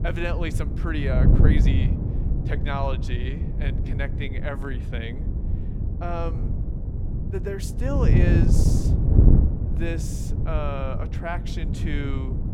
evidently some pretty uh, crazy technology and connecting everything. Um, that there still is this uh, attraction to